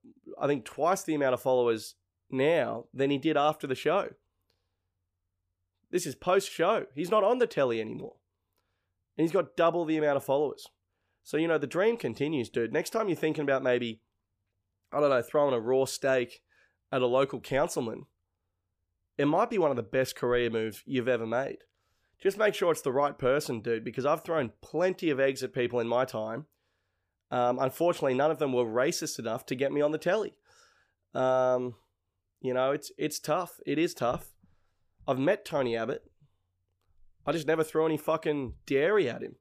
I think twice the amount of followers now than he did after the show. This is post show. He's not on the telly anymore, and he's got double the amount of followers. So you know the dream continues, dude. Next time you're thinking about maybe, I don't know, throwing a raw steak at a local councilman, it might be one of the best career moves you've ever made. Just make sure it's the right person, dude. Because I've thrown plenty of eggs at people in my time. Um, unfortunately, none of them were racist enough to get me on the telly. Um, you know, it's it's tough. It is tough i've met tony abbott i just never threw any fucking dairy at him